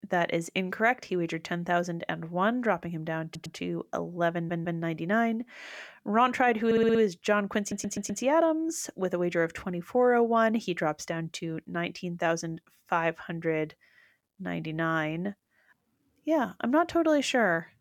That is incorrect. He wagered ten thousand and one, dropping him down to eleven ninety nine. Ron tried who is John Quincy Adams with a wager of twenty four oh one. He drops down to nineteen thousand five hundred ninety nine. Yeah, I'm not totally sure